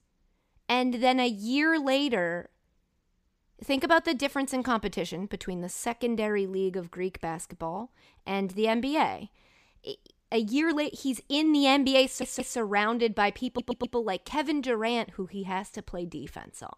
and then a year later, think about the difference in competition between the secondary league of Greek basketball and the NBA. A year late, he's in the NBA, surrounded by people like Kevin Durant, who he has to play defense